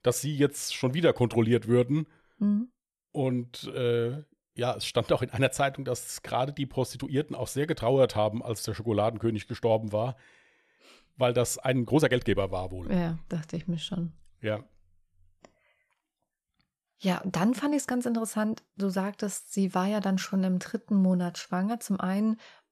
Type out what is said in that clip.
dass sie jetzt schon wieder kontrolliert würden. Mhm. Und äh, ja, es stand auch in einer Zeitung, dass gerade die Prostituierten auch sehr getrauert haben, als der Schokoladenkönig gestorben war, weil das ein großer Geldgeber war wohl. Ja, dachte ich mir schon. Ja. Ja, dann fand ich es ganz interessant, du sagtest, sie war ja dann schon im dritten Monat schwanger. Zum einen